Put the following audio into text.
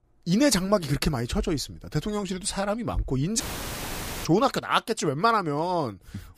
이내 장막이 그렇게 많이 쳐져 있습니다 대통령실에도 사람이 많고 인재가 좋은 학교 나왔겠지 웬만하면